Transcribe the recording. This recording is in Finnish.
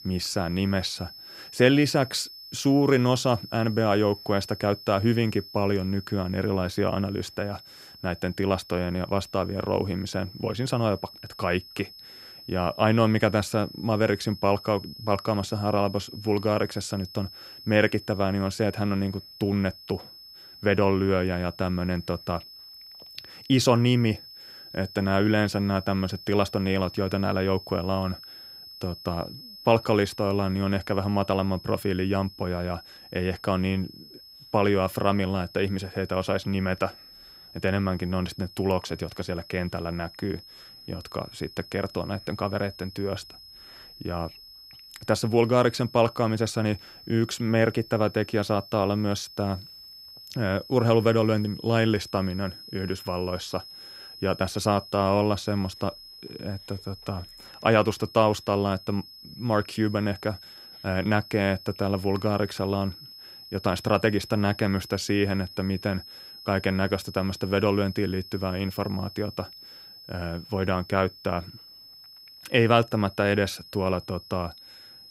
missään nimessä. Sen lisäksi. Suurin osa NBA-joukkueesta käyttää hyvinkin paljon nykyään erilaisia analysteja näiden tilastojen ja vastaavien rouhimiseen. Voisin sanoa jopa, että kaikki. Ja ainoa, mikä tässä Maveriksin palkka- palkkaamassa Haralbos Vulgariksessa nyt on merkittävää, niin on se, että hän on niin kuin tunnettu vedonlyöjä. Ja tämmöinen tota, iso nimi, että nämä yleensä nämä tämmöiset joita näillä joukkueilla on tota, – palkkalistoilla niin on ehkä vähän matalamman profiilin jampoja ja ei ehkä ole niin paljon framilla, että ihmiset heitä osaisi nimetä. Et enemmänkin ne on sitten ne tulokset, jotka siellä kentällä näkyy, jotka sitten kertoo näiden kavereiden työstä. Ja tässä vulgaariksen palkkaamisessa niin yksi merkittävä tekijä saattaa olla myös tämä urheiluvedonlyöntin laillistaminen Yhdysvalloissa. Ja tässä saattaa olla semmoista että tota, ajatusta taustalla, että Mark Cuban ehkä näkee, että täällä vulgaariksella on jotain strategista näkemystä siihen, että miten kaiken näköistä tämmöistä vedonlyöntiin liittyvää informaatiota voidaan käyttää. Ei välttämättä edes tuolla tota,